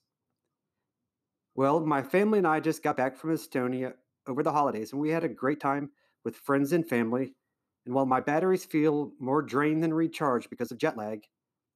Well, my family and I just got back from Estonia over the holidays, and we had a great time with friends and family. And while my batteries feel more drained than recharged because of jet lag,